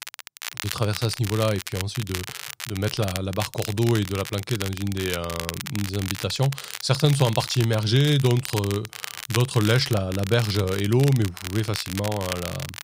de traverser à ce niveau-là et puis ensuite de, de mettre la, la barque hors d'eau et de la planquer dans une des, euh, une des habitations. Certaines sont en partie immergées, d'autres, euh, d'autres lèchent la, la berge et l'eau, mais vous pouvez facilement euh, la,